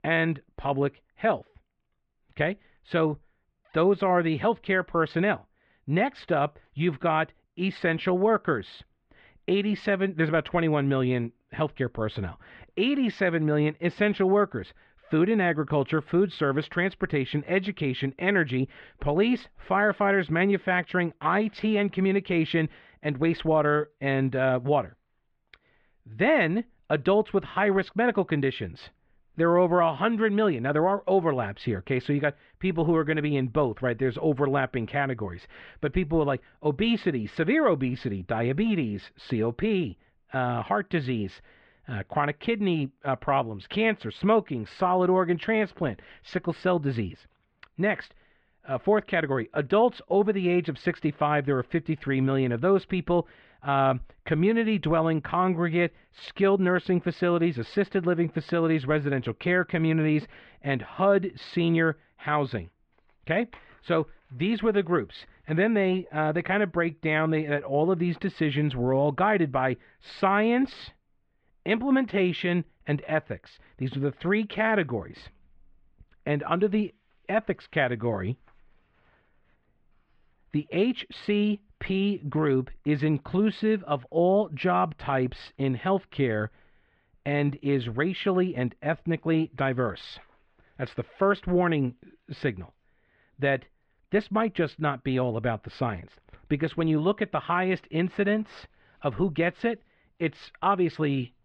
and public health. Okay, so those are the healthcare care personnel. Next up, you've got essential workers. 87 there's about 21 million healthcare personnel 87 million essential workers food and agriculture food service transportation education energy police firefighters manufacturing it and communication and wastewater and uh, water then adults with high-risk medical conditions there are over 100 million. Now, there are overlaps here, okay? So you got people who are gonna be in both, right? There's overlapping categories. But people with like obesity, severe obesity, diabetes, COP, uh, heart disease, uh, chronic kidney uh, problems, cancer, smoking, solid organ transplant, sickle cell disease. Next. Uh, fourth category, adults over the age of 65, there are 53 million of those people, uh, community dwelling, congregate, skilled nursing facilities, assisted living facilities, residential care communities, and HUD senior housing. okay? So these were the groups. And then they uh, they kind of break down the, that all of these decisions were all guided by science, implementation, and ethics. These are the three categories. And under the ethics category, the HCP group is inclusive of all job types in healthcare and is racially and ethnically diverse. That's the first warning signal that this might just not be all about the science. Because when you look at the highest incidence of who gets it, it's obviously